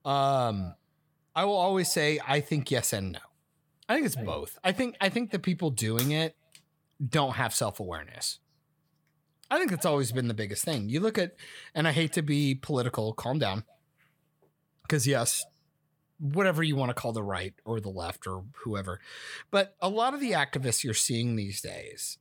um I will always say I think yes and no I think it's both I think I think the people doing it don't have self-awareness i think it's always been the biggest thing you look at and i hate to be political calm down because yes whatever you want to call the right or the left or whoever but a lot of the activists you're seeing these days